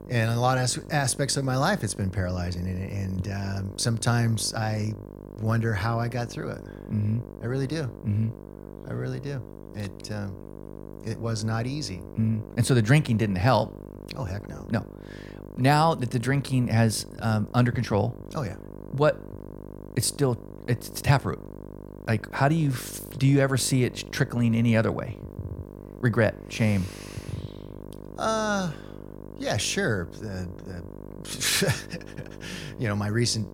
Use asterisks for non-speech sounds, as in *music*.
and in a lot of aspects of my life, it's been paralyzing. And, and um, sometimes I wonder how I got through it. Mm-hmm. I really do. Mm-hmm. I really do. It um, it was not easy. Mm-hmm. And so the drinking didn't help. Oh heck no. No. Now that the drinking has um, under control. Oh yeah. What it's still it's, it's taproot. Like how do you do you ever see it trickling any other way? Regret, shame. Uh, yeah, sure. Uh, uh, *laughs* you know, my recent